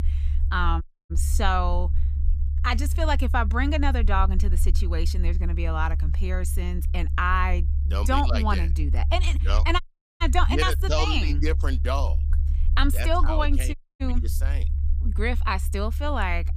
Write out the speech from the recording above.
Um, So I just feel like if I bring another dog into the situation, there's going to be a lot of comparisons, and I don't, don't like want to do that. And, and, don't. and I don't. You and that's it the totally thing. Be different dog. I'm that's still going how it to be the same. Griff, I still feel like